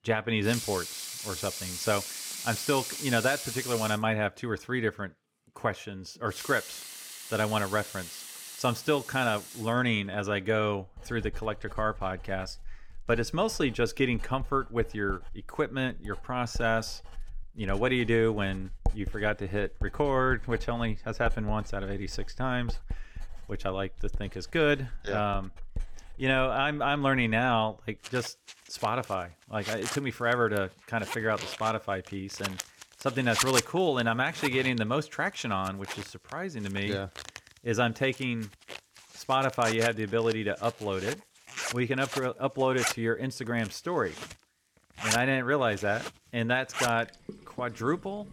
Japanese imports or something. So. I'm still, you know, that particular one I might have two or three different questions or scripts that I want to reference. So I'm still kind of learning as I go through the Collector Car podcast, but it's mostly just getting comfort with your equipment, your process, you know, what do you do when you forgot to hit record, which only has happened once out of 86 times, which I like to think is good. Yeah. Um, you know, I'm I'm learning now like just Spotify. Like it took me forever to kind of figure out the Spotify piece. And something that's really cool, and I'm actually getting the most traction on, which is surprising to me, yeah. is I'm taking Spotify. You have the ability to upload it. We well, can up- upload it to your Instagram story. And I didn't realize that. And that's got quadruple